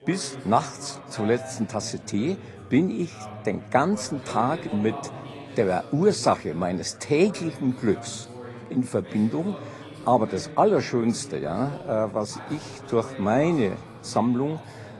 bis nachts zur letzten Tasse Tee bin ich den ganzen Tag mit der Ursache meines täglichen Glücks in Verbindung. Aber das Allerschönste, ja, was ich durch meine Sammlung